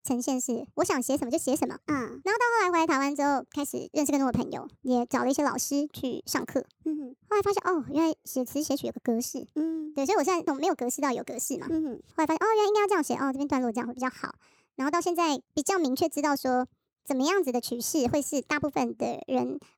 呈现是我想写什么就写什么，啊、uh. 然后到后来回來台湾之后，开始认识更多我的朋友，也找了一些老师去上课，嗯哼，后来发现哦，原来写词写曲有个格式，嗯、mm-hmm.，对，所以我虽然从没有格式到有格式嘛，嗯哼，后来发现哦，原来应该要这样写，哦，这边段落这样会比较好，然后到现在比较明确知道说怎么样子的曲式会是大部分的人。